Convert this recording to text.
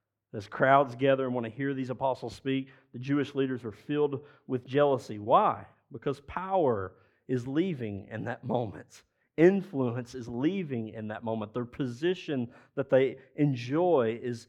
As crowds gather and want to hear these apostles speak, the Jewish leaders are filled with jealousy. Why? Because power is leaving in that moment influence is leaving in that moment their position that they enjoy is